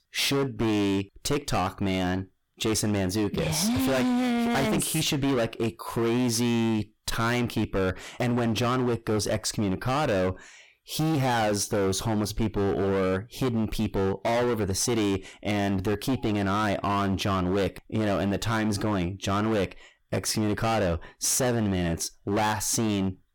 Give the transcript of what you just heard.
should be tiktok man jason manzukis yes. i feel like i think he should be like a crazy timekeeper and when John Wick goes excommunicado, he has those homeless people or hidden people all over the city and they're keeping an eye on John Wick, you know, and the time's going, John Wick, excommunicado, seven minutes, last scene